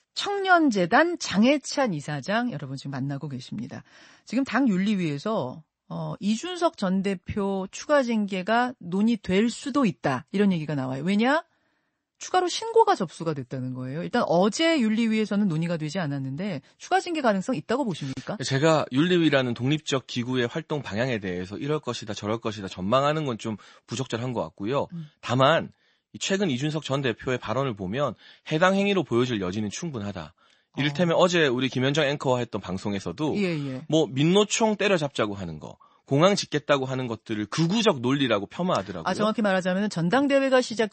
청년재단 장애찬 이사장 여러분 지금 만나고 계십니다. 지금 당 윤리위에서. 어, 이준석 전 대표 추가징계가 논의될 수도 있다. 이런 얘기가 나와요. 왜냐? 추가로 신고가 접수가 됐다는 거예요. 일단 어제 윤리위에서는 논의가 되지 않았는데 추가징계 가능성 있다고 보십니까? 제가 윤리위라는 독립적 기구의 활동 방향에 대해서 이럴 것이다, 저럴 것이다 전망하는 건좀 부적절한 것 같고요. 음. 다만, 최근 이준석 전 대표의 발언을 보면 해당 행위로 보여질 여지는 충분하다. 일 때문에 어. 어제 우리 김현정 앵커와 했던 방송에서도 예, 예. 뭐 민노총 때려잡자고 하는 거, 공항 짓겠다고 하는 것들을 극우적 논리라고 폄하하더라고요. 아 정확히 말하자면 전당대회가